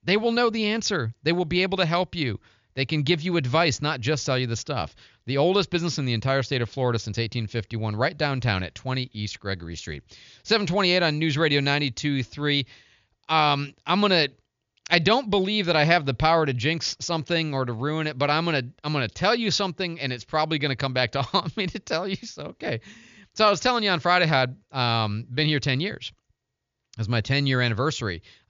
They will know the answer, they will be able to help you they can give you advice not just sell you the stuff the oldest business in the entire state of florida since 1851 right downtown at 20 east gregory street 728 on news radio 923 um, i'm gonna i don't believe that i have the power to jinx something or to ruin it but i'm gonna i'm gonna tell you something and it's probably gonna come back to haunt me to tell you so okay so i was telling you on friday how i'd um, been here 10 years it was my 10 year anniversary